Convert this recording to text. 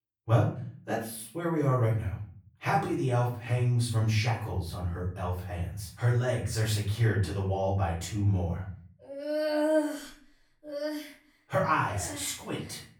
well that's where we are right now. happy the elf hangs from shackles on her elf hands her legs are secured to the wall by two more her eyes squint